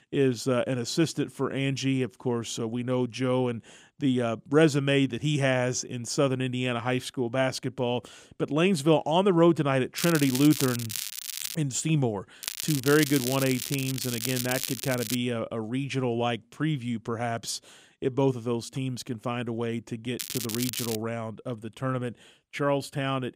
is uh, an assistant for Angie. Of course, uh, we know Joe and the uh, resume that he has in Southern Indiana high school basketball. But Lanesville on the road tonight at Trinity Lutheran in Seymour, two very good 1A teams. And again, that could kind of be a, a regional like preview, perhaps, if both of those teams can find a way to get to the regional round of the tournament charlestown at